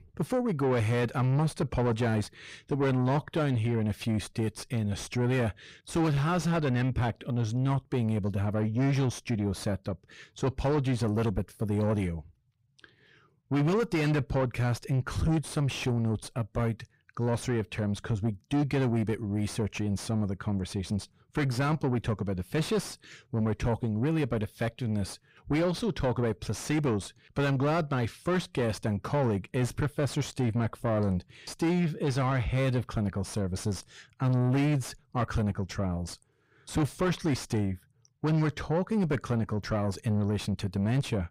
Before we go ahead, I must apologise that we're in lockdown here in a few states in Australia, so it has had an impact on us not being able to have our usual studio set up. So apologies a little bit for the audio. We will, at the end of podcast, include some show notes about glossary of terms because we do get a wee bit researchy in some of the conversations. For example, we talk about efficacious when we're talking really about effectiveness. We also talk about placebos, but I'm glad my first guest and colleague is Professor Steve McFarland. Steve is our head of clinical services and leads our clinical trials. So, firstly, Steve, when we're talking about clinical trials in relation to dementia,